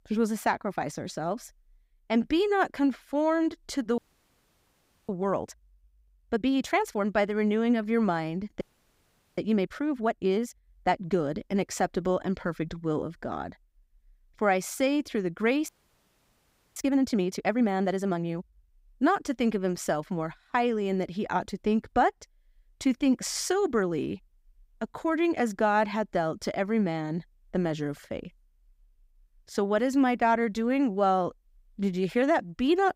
Which was a sacrifice ourselves." And be not conformed to the world, but be ye transformed by the renewing of your mind, that ye may prove what is that good and acceptable and perfect will of God. For I say through the grace given unto me to every man that is among you, not to think of himself more highly in that he ought to think, but to think soberly according as God hath dealt to every man the measure of faith." So what is my daughter doing? Well, did you hear that? Be not